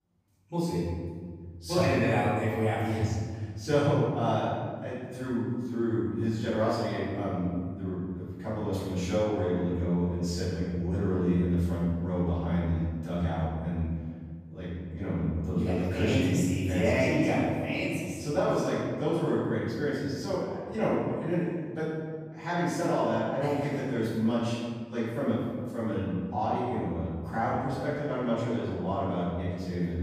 we'll see. So, we'll edit it out if we have to. Yes. So, uh, and through through his generosity, um, there were a couple of us from the show were able to go and sit like literally in the front row behind the dugout and like you know and those really fancy cushy seats. Fancy yeah, seats. you got the fancy seats. So that was like those were great experiences. So you know, in a, but having said all that, I don't think that there's much like from a from a audience you know a crowd perspective. I'm not sure there's a lot about Yankee Stadium that